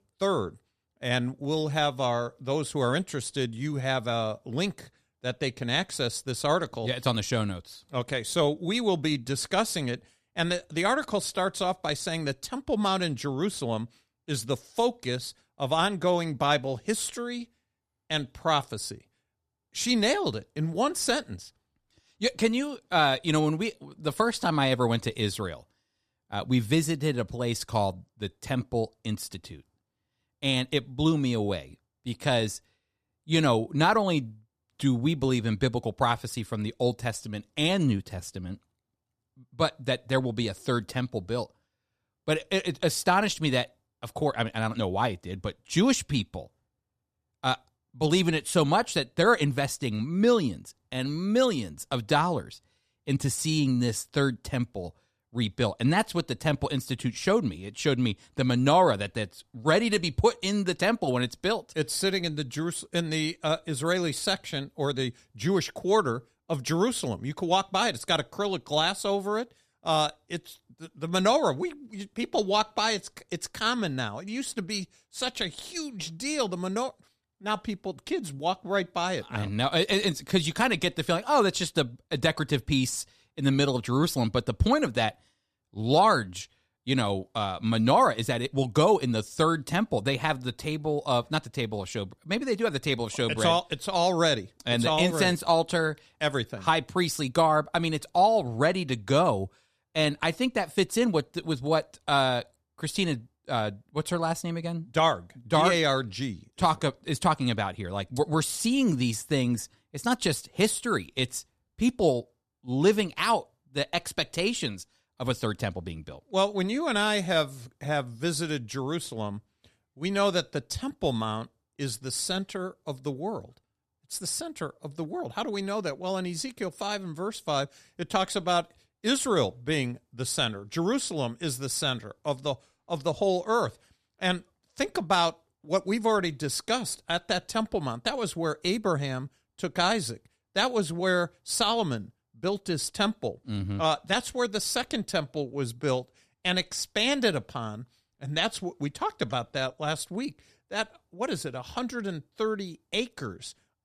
3rd and we'll have our those who are interested you have a link that they can access this article yeah it's on the show notes okay so we will be discussing it and the, the article starts off by saying the Temple Mount in Jerusalem is the focus of ongoing Bible history and prophecy. She nailed it in one sentence. Yeah, can you, uh, you know, when we, the first time I ever went to Israel, uh, we visited a place called the Temple Institute. And it blew me away because, you know, not only do we believe in biblical prophecy from the Old Testament and New Testament, but that there will be a third temple built. But it, it astonished me that, of course, I mean, and I don't know why it did, but Jewish people uh, believe in it so much that they're investing millions and millions of dollars into seeing this third temple rebuilt. And that's what the Temple Institute showed me. It showed me the menorah that, that's ready to be put in the temple when it's built. It's sitting in the Jewish, in the uh, Israeli section or the Jewish quarter. Of Jerusalem, you can walk by it. It's got acrylic glass over it. Uh, it's the, the menorah. We, we people walk by it. It's it's common now. It used to be such a huge deal. The menorah. Now people, kids walk right by it. Now. I know, because it, you kind of get the feeling, oh, that's just a, a decorative piece in the middle of Jerusalem. But the point of that large. You know, uh, Menorah is that it will go in the third temple. They have the table of not the table of show. Maybe they do have the table of show. It's all it's all ready and it's the incense ready. altar, everything, high priestly garb. I mean, it's all ready to go, and I think that fits in what with, with what uh, Christina, uh, what's her last name again? Darg D a r g talk of, is talking about here. Like we're seeing these things. It's not just history. It's people living out the expectations. Of a third temple being built. Well, when you and I have have visited Jerusalem, we know that the Temple Mount is the center of the world. It's the center of the world. How do we know that? Well, in Ezekiel five and verse five, it talks about Israel being the center. Jerusalem is the center of the of the whole earth. And think about what we've already discussed at that Temple Mount. That was where Abraham took Isaac. That was where Solomon. Built his temple. Mm-hmm. Uh, that's where the second temple was built and expanded upon, and that's what we talked about that last week. That what is it? hundred and thirty acres